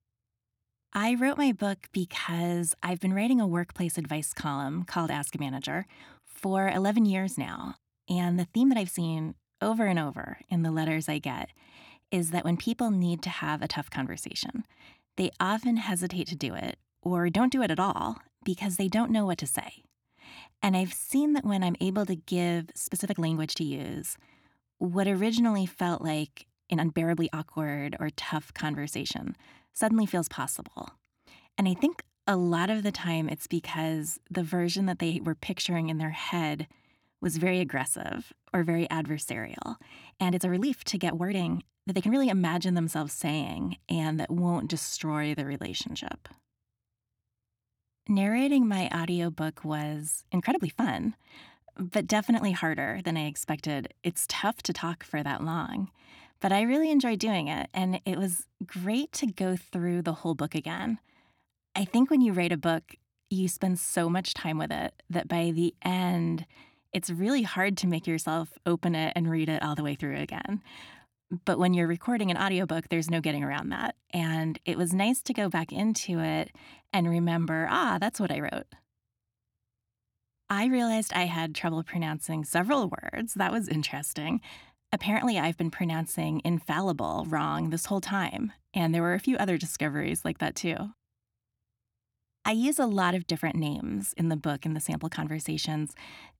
I wrote my book because I've been writing a workplace advice column called Ask a Manager for 11 years now. And the theme that I've seen over and over in the letters I get is that when people need to have a tough conversation, they often hesitate to do it or don't do it at all because they don't know what to say. And I've seen that when I'm able to give specific language to use, what originally felt like an unbearably awkward or tough conversation suddenly feels possible. And I think a lot of the time it's because the version that they were picturing in their head was very aggressive or very adversarial. And it's a relief to get wording that they can really imagine themselves saying and that won't destroy the relationship. Narrating my audiobook was incredibly fun. But definitely harder than I expected. It's tough to talk for that long. But I really enjoyed doing it. And it was great to go through the whole book again. I think when you write a book, you spend so much time with it that by the end, it's really hard to make yourself open it and read it all the way through again. But when you're recording an audiobook, there's no getting around that. And it was nice to go back into it and remember ah, that's what I wrote. I realized I had trouble pronouncing several words. That was interesting. Apparently, I've been pronouncing infallible wrong this whole time. And there were a few other discoveries like that, too. I use a lot of different names in the book and the sample conversations.